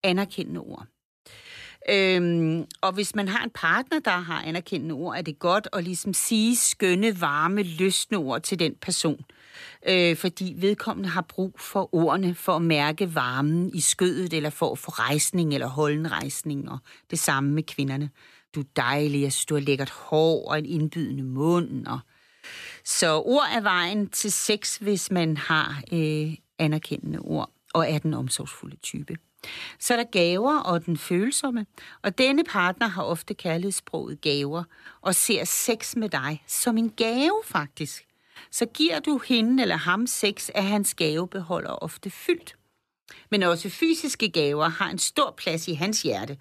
anerkendende ord. Øhm, og hvis man har en partner, der har anerkendende ord, er det godt at ligesom sige skønne, varme, løsne ord til den person. Øh, fordi vedkommende har brug for ordene for at mærke varmen i skødet, eller for at få rejsning, eller holdenrejsning, og det samme med kvinderne du er dejlig, jeg altså, du har lækkert hår og en indbydende mund. Og... Så ord er vejen til sex, hvis man har øh, anerkendende ord og er den omsorgsfulde type. Så er der gaver og den følsomme, og denne partner har ofte kaldet sproget gaver og ser sex med dig som en gave faktisk. Så giver du hende eller ham sex, er hans gavebeholder ofte fyldt men også fysiske gaver har en stor plads i hans hjerte.